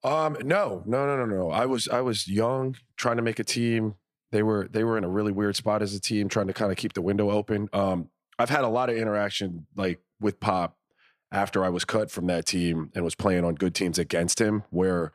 Um, no, no, no, no, no. I was I was young trying to make a team. They were they were in a really weird spot as a team trying to kind of keep the window open. Um, I've had a lot of interaction like with pop. After I was cut from that team and was playing on good teams against him, where